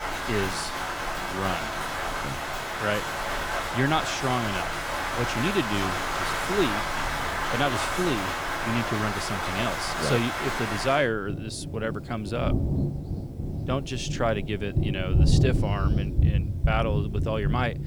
is run. yeah, right. You're not strong enough. What you need to do is flee mm-hmm. but not just flee, you need to run to something else. Right. So you, if the desire this whatever comes up, don't just try to give it you know the stiff arm and, and battle with all your might.